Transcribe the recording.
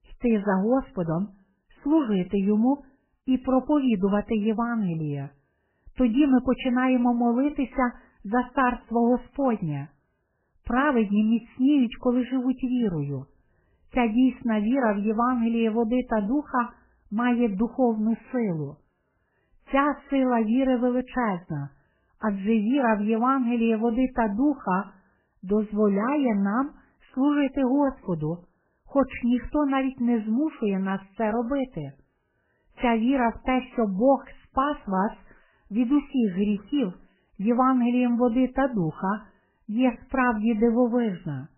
йти за Господом, служити Йому і проповідувати Євангеліє. Тоді ми починаємо молитися за царство Господнє. Праведні міцніють, коли живуть вірою. Ця дійсна віра в Євангеліє води та духа має духовну силу. Ця сила віри величезна, адже віра в Євангеліє води та духа дозволяє нам. Служити Господу, хоч ніхто навіть не змушує нас це робити. Ця віра в те, що Бог спас вас від усіх гріхів, Євангелієм води та духа, є справді дивовижна.